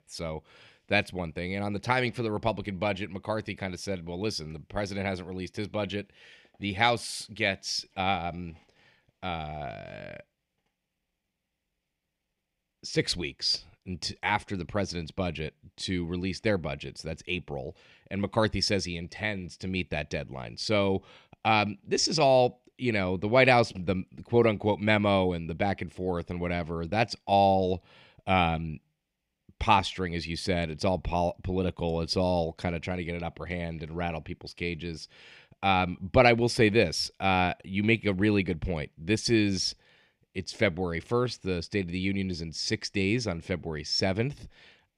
So that's one thing. And on the timing for the Republican budget, McCarthy kind of said, well, listen, the president hasn't released his budget. The House gets um, uh, six weeks after the president's budget to release their budgets. So that's April. And McCarthy says he intends to meet that deadline. So, um, this is all, you know, the white house, the quote unquote memo and the back and forth and whatever, that's all, um, posturing, as you said, it's all pol- political. It's all kind of trying to get an upper hand and rattle people's cages. Um, but I will say this, uh, you make a really good point. This is, it's February first. The State of the Union is in six days on February seventh.